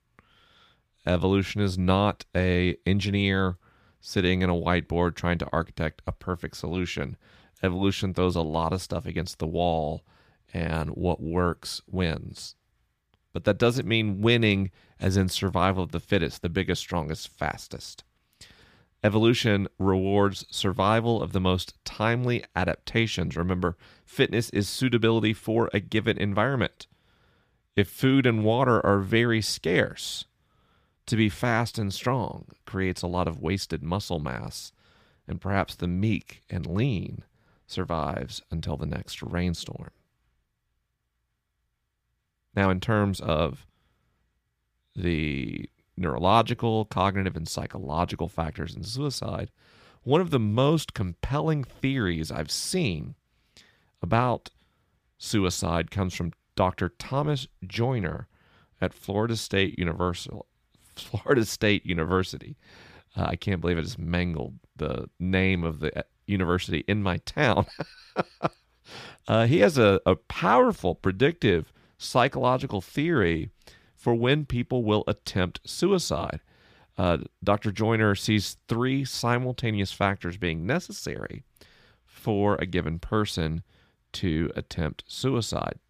Evolution is not a engineer sitting in a whiteboard trying to architect a perfect solution. Evolution throws a lot of stuff against the wall and what works wins. But that doesn't mean winning as in survival of the fittest, the biggest, strongest, fastest. Evolution rewards survival of the most timely adaptations. Remember, fitness is suitability for a given environment. If food and water are very scarce, to be fast and strong creates a lot of wasted muscle mass, and perhaps the meek and lean survives until the next rainstorm. Now, in terms of the neurological, cognitive, and psychological factors in suicide, one of the most compelling theories I've seen about suicide comes from Dr. Thomas Joyner at Florida State University. Florida State University. Uh, I can't believe I just mangled the name of the university in my town. uh, he has a, a powerful predictive psychological theory for when people will attempt suicide. Uh, Dr. Joyner sees three simultaneous factors being necessary for a given person to attempt suicide.